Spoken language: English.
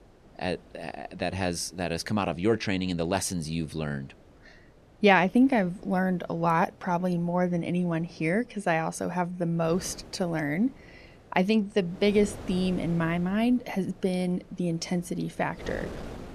at, uh, that has that has come out of your training and the lessons you've learned yeah, I think I've learned a lot, probably more than anyone here, because I also have the most to learn. I think the biggest theme in my mind has been the intensity factor,